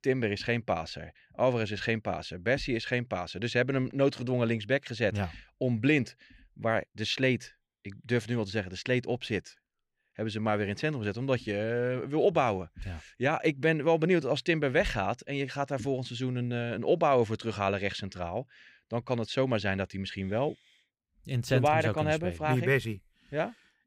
Timber is geen Paser. Alvarez is geen Paser. Bessie is geen Paser. Dus hebben hem noodgedwongen linksbek gezet ja. om blind waar de sleet, ik durf nu al te zeggen, de sleet op zit. Hebben ze maar weer in het centrum gezet. omdat je uh, wil opbouwen. Ja. ja, ik ben wel benieuwd, als Timber weggaat en je gaat daar volgend seizoen een, uh, een opbouw voor terughalen, rechts centraal, dan kan het zomaar zijn dat hij misschien wel In waarde kan in hebben. Het vraag ik. Ja?